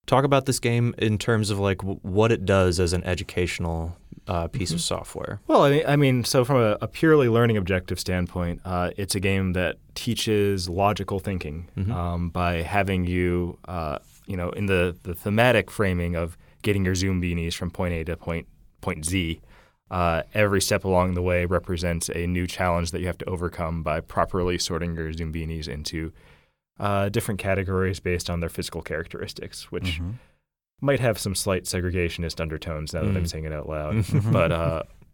talk about this game in terms of like w- what it does as an educational. A uh, piece mm-hmm. of software. Well, I mean, so from a purely learning objective standpoint, uh, it's a game that teaches logical thinking mm-hmm. um, by having you, uh, you know, in the, the thematic framing of getting your Zoom beanies from point A to point, point Z, uh, every step along the way represents a new challenge that you have to overcome by properly sorting your Zoom beanies into uh, different categories based on their physical characteristics, which mm-hmm. Might have some slight segregationist undertones now that mm. I'm saying it out loud, but uh,